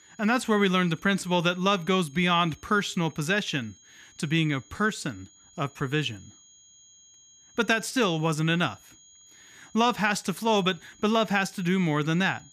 And that's where we learned the principle that love goes beyond personal possession to being a person of provision. But that still wasn't enough. Love has to flow, but, but love has to do more than that.